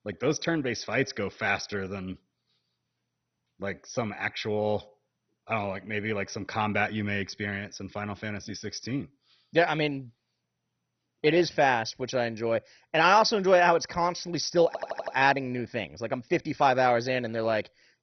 like those turn based fights go faster than like some actual, I don't know, like maybe like some combat you may experience in Final Fantasy 16. Yeah, I mean, it is fast, which I enjoy. And I also enjoy how it's constantly still adding new things. Like I'm 55 hours in and they're like,